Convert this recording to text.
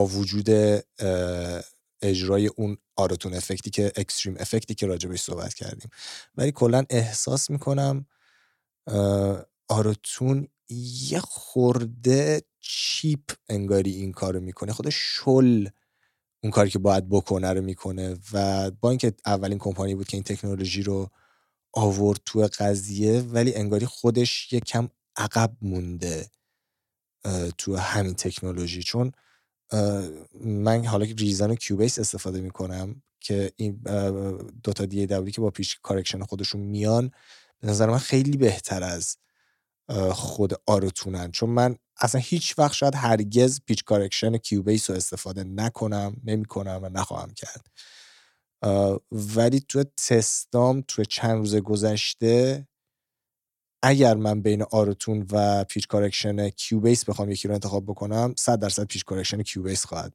وجود اجرای اون آراتون افکتی که اکستریم افکتی که راجبش صحبت کردیم ولی کلا احساس میکنم آراتون یه خورده چیپ انگاری این کار رو میکنه خودش شل اون کاری که باید بکنه رو میکنه و با اینکه اولین کمپانی بود که این تکنولوژی رو آورد تو قضیه ولی انگاری خودش یه کم عقب مونده تو همین تکنولوژی چون من حالا که ریزان و کیوبیس استفاده میکنم که این دوتا دیگه دولی که با پیش کارکشن خودشون میان نظر من خیلی بهتر از خود آرتونن چون من اصلا هیچ وقت شاید هرگز پیچ کارکشن کیو رو استفاده نکنم نمیکنم و نخواهم کرد ولی تو تستام تو چند روز گذشته اگر من بین آروتون و پیچ کارکشن کیو بخوام یکی رو انتخاب بکنم 100 درصد پیچ کارکشن کیو خواهد